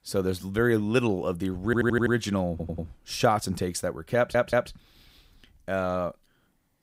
So there's very little of the original shots and takes that were kept. Uh,